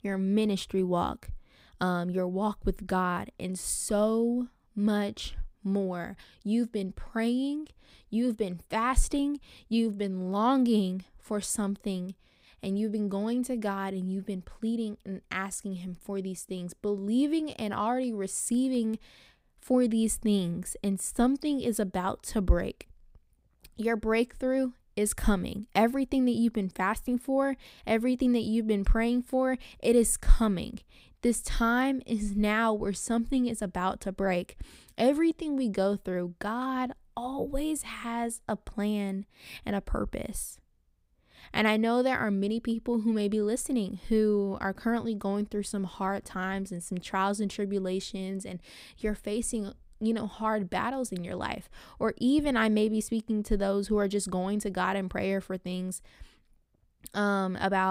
your ministry walk, um, your walk with God, and so much more. You've been praying, you've been fasting, you've been longing for something, and you've been going to God and you've been pleading and asking Him for these things, believing and already receiving for these things, and something is about to break. Your breakthrough is coming. Everything that you've been fasting for, everything that you've been praying for, it is coming. This time is now where something is about to break. Everything we go through, God always has a plan and a purpose. And I know there are many people who may be listening who are currently going through some hard times and some trials and tribulations, and you're facing a you know hard battles in your life or even i may be speaking to those who are just going to God in prayer for things um